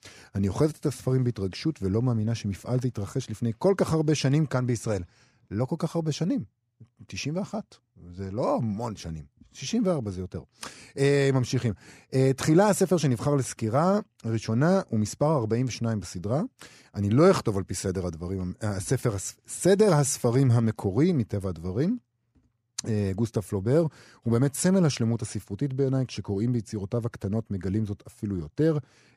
אני אוחז את הספרים בהתרגשות ולא מאמינה שמפעל זה יתרחש לפני כל כך הרבה שנים כאן בישראל. לא כל כך הרבה שנים, 91. זה לא המון שנים. 64 זה יותר. ממשיכים. תחילה הספר שנבחר לסקירה ראשונה הוא מספר 42 בסדרה. אני לא אכתוב על פי סדר הדברים, ספר הספרים המקורי מטבע הדברים. גוסטף פלובר, הוא באמת סמל השלמות הספרותית בעיניי, כשקוראים ביצירותיו הקטנות, מגלים זאת אפילו יותר.